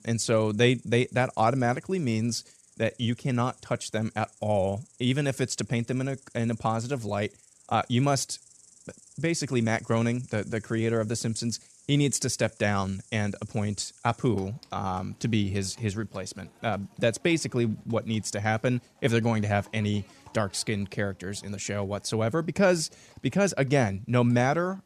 and so they they that automatically means that you cannot touch them at all. Even if it's to paint them in a in a positive light, uh, you must. Basically, Matt Groening, the, the creator of The Simpsons, he needs to step down and appoint Apu um, to be his, his replacement. Uh, that's basically what needs to happen if they're going to have any dark skinned characters in the show whatsoever. Because, because again, no matter,